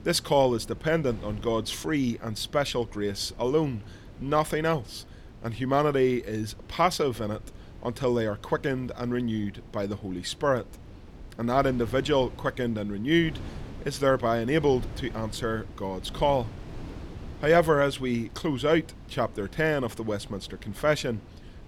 this call is dependent on God's free and special grace alone, nothing else, and humanity is passive in it until they are quickened and renewed by the Holy Spirit. And that individual quickened and renewed is thereby enabled to answer God's call. However, as we close out chapter 10 of the Westminster Confession,